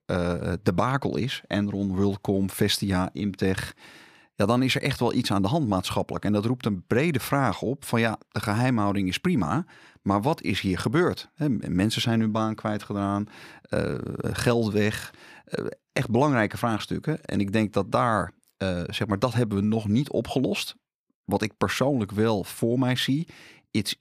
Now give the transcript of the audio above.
debakel is, Enron Wilkom, Vestia, Imtech. Ja dan is er echt wel iets aan de hand maatschappelijk. En dat roept een brede vraag op. Van ja, de geheimhouding is prima. Maar wat is hier gebeurd? Mensen zijn hun baan kwijtgedaan, geld weg. Echt belangrijke vraagstukken. En ik denk dat daar, zeg maar dat hebben we nog niet opgelost. Wat ik persoonlijk wel voor mij zie. It's